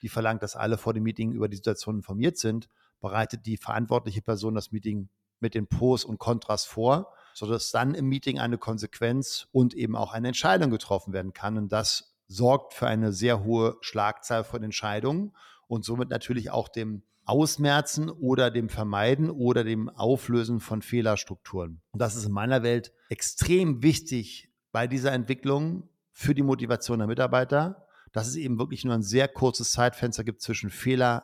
die verlangt, dass alle vor dem Meeting über die Situation informiert sind, bereitet die verantwortliche Person das Meeting mit den Pros und Kontras vor dass dann im Meeting eine Konsequenz und eben auch eine Entscheidung getroffen werden kann. Und das sorgt für eine sehr hohe Schlagzahl von Entscheidungen und somit natürlich auch dem Ausmerzen oder dem Vermeiden oder dem Auflösen von Fehlerstrukturen. Und das ist in meiner Welt extrem wichtig bei dieser Entwicklung für die Motivation der Mitarbeiter, dass es eben wirklich nur ein sehr kurzes Zeitfenster gibt zwischen